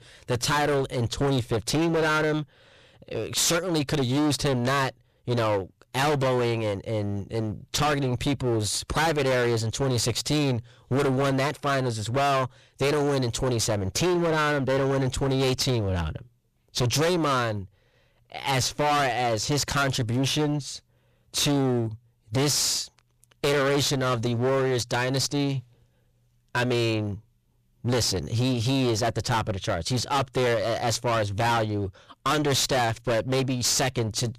the title in twenty fifteen without him. It certainly could have used him not, you know, elbowing and, and, and targeting people's private areas in twenty sixteen, would have won that finals as well. They don't win in twenty seventeen without him. They don't win in twenty eighteen without him. So Draymond, as far as his contributions to this iteration of the Warriors dynasty, I mean, listen, he, he is at the top of the charts. He's up there as far as value under Steph, but maybe second to,